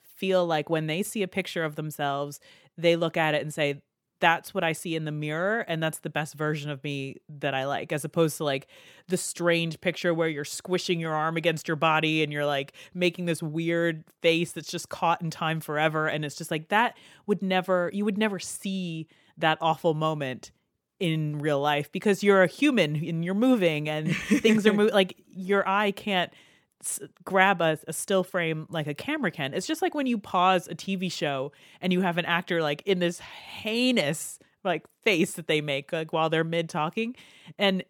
feel like when they see a picture of themselves, they look at it and say, that's what I see in the mirror. And that's the best version of me that I like, as opposed to like the strange picture where you're squishing your arm against your body and you're like making this weird face that's just caught in time forever. And it's just like that would never, you would never see that awful moment in real life because you're a human and you're moving and things are moving. Like your eye can't. Grab a, a still frame like a camera can. It's just like when you pause a TV show and you have an actor like in this heinous like face that they make like while they're mid talking, and